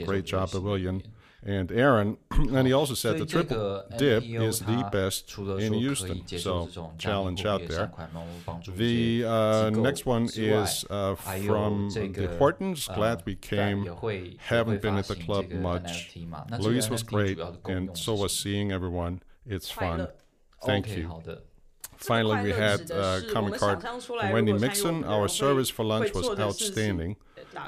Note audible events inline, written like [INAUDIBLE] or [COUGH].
Great job, of William and Aaron. [CLEARS THROAT] and he also said, The triple dip is the best in Houston. So, challenge out there. The uh, next one is uh, from the Hortons. Glad we came. Haven't been at the club much. Louise was great, and so was seeing everyone. It's fun. Thank you. Finally, we had a comment card from Wendy Mixon. Our service for lunch was outstanding.